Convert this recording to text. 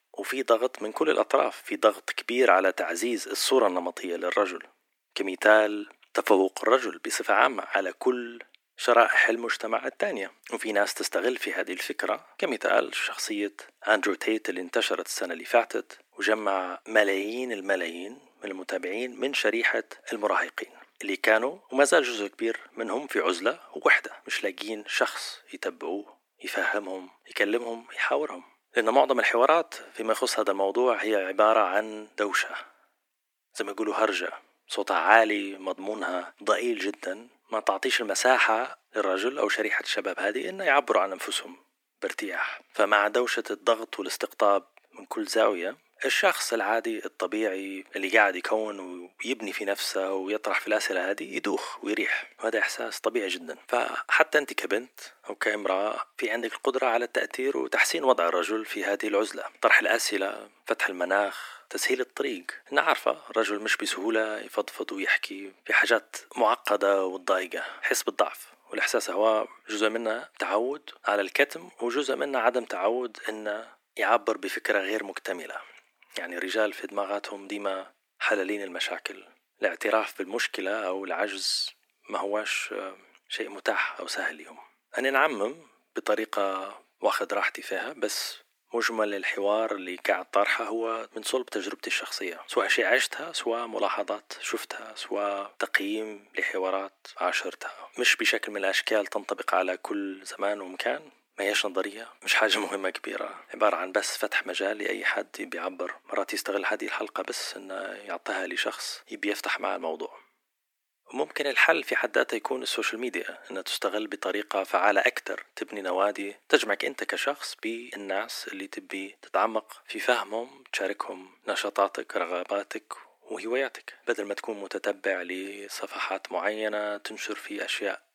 وفي ضغط من كل الاطراف في ضغط كبير على تعزيز الصوره النمطيه للرجل كمثال تفوق الرجل بصفه عامه على كل شرائح المجتمع الثانية وفي ناس تستغل في هذه الفكرة كمثال شخصية أندرو تيت اللي انتشرت السنة اللي فاتت وجمع ملايين الملايين من المتابعين من شريحة المراهقين اللي كانوا وما زال جزء كبير منهم في عزلة ووحدة مش لاقيين شخص يتبعوه يفهمهم يكلمهم يحاورهم لأن معظم الحوارات فيما يخص هذا الموضوع هي عبارة عن دوشة زي ما يقولوا هرجة صوتها عالي مضمونها ضئيل جدا ما تعطيش المساحة للرجل أو شريحة الشباب هذه إنه يعبروا عن أنفسهم بارتياح فمع دوشة الضغط والاستقطاب من كل زاوية الشخص العادي الطبيعي اللي قاعد يكون ويبني في نفسه ويطرح في الاسئله هذه يدوخ ويريح وهذا احساس طبيعي جدا فحتى انت كبنت او كامراه في عندك القدره على التاثير وتحسين وضع الرجل في هذه العزله طرح الاسئله فتح المناخ تسهيل الطريق انا رجل الرجل مش بسهوله يفضفض ويحكي في حاجات معقده والضايقة حس بالضعف والاحساس هو جزء منه تعود على الكتم وجزء منه عدم تعود انه يعبر بفكره غير مكتمله يعني رجال في دماغاتهم ديما حللين المشاكل الاعتراف بالمشكلة أو العجز ما هوش شيء متاح أو سهل اليوم أنا نعمم بطريقة واخد راحتي فيها بس مجمل الحوار اللي قاعد طرحه هو من صلب تجربتي الشخصية سواء شيء عشتها سواء ملاحظات شفتها سواء تقييم لحوارات عاشرتها مش بشكل من الأشكال تنطبق على كل زمان ومكان ما هيش نظرية مش حاجة مهمة كبيرة عبارة عن بس فتح مجال لأي حد بيعبر مرات يستغل هذه الحلقة بس إنه يعطيها لشخص يبي يفتح معه الموضوع ممكن الحل في حد ذاته يكون السوشيال ميديا انها تستغل بطريقه فعاله اكثر تبني نوادي تجمعك انت كشخص بالناس اللي تبي تتعمق في فهمهم تشاركهم نشاطاتك رغباتك وهواياتك بدل ما تكون متتبع لصفحات معينه تنشر في اشياء